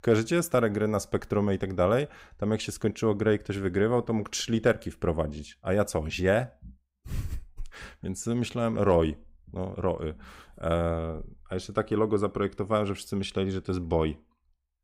Każecie stare gry na Spectrum'y i tak dalej? Tam jak się skończyło grę i ktoś wygrywał, to mógł trzy literki wprowadzić. A ja co, zje? Więc myślałem Roy, no Roy. A jeszcze takie logo zaprojektowałem, że wszyscy myśleli, że to jest boj.